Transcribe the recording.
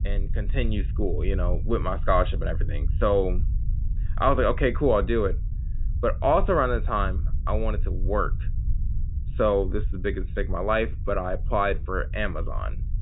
and continue school, you know, with my scholarship and everything. So, I was like, okay, cool, I'll do it. But also around the time, I wanted to work. So this is the biggest mistake of my life. But I applied for Amazon